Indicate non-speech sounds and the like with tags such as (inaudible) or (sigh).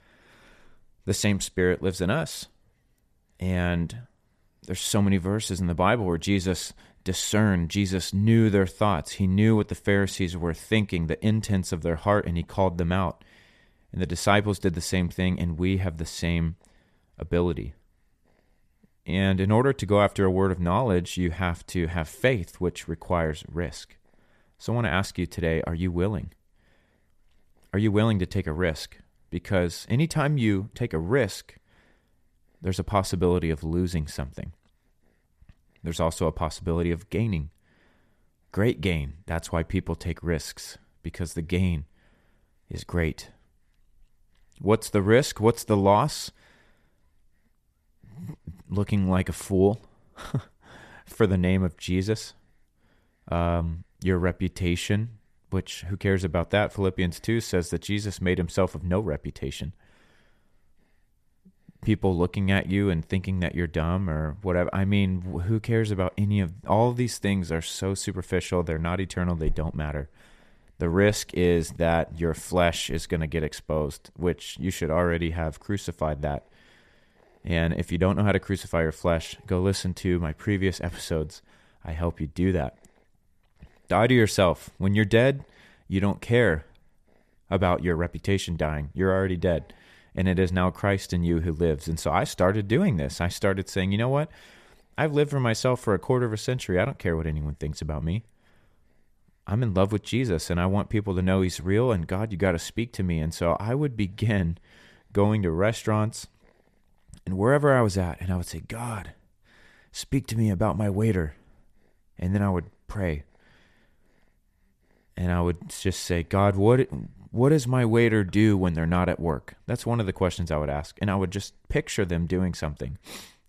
the same spirit lives in us. And. There's so many verses in the Bible where Jesus discerned. Jesus knew their thoughts. He knew what the Pharisees were thinking, the intents of their heart, and he called them out. And the disciples did the same thing, and we have the same ability. And in order to go after a word of knowledge, you have to have faith, which requires risk. So I want to ask you today are you willing? Are you willing to take a risk? Because anytime you take a risk, there's a possibility of losing something. There's also a possibility of gaining. Great gain. That's why people take risks, because the gain is great. What's the risk? What's the loss? Looking like a fool (laughs) for the name of Jesus? Um, your reputation, which who cares about that? Philippians 2 says that Jesus made himself of no reputation people looking at you and thinking that you're dumb or whatever i mean who cares about any of all of these things are so superficial they're not eternal they don't matter the risk is that your flesh is going to get exposed which you should already have crucified that and if you don't know how to crucify your flesh go listen to my previous episodes i help you do that die to yourself when you're dead you don't care about your reputation dying you're already dead and it is now Christ in you who lives. And so I started doing this. I started saying, you know what? I've lived for myself for a quarter of a century. I don't care what anyone thinks about me. I'm in love with Jesus and I want people to know he's real. And God, you got to speak to me. And so I would begin going to restaurants and wherever I was at. And I would say, God, speak to me about my waiter. And then I would pray. And I would just say, God, what? It- what does my waiter do when they're not at work? That's one of the questions I would ask. And I would just picture them doing something.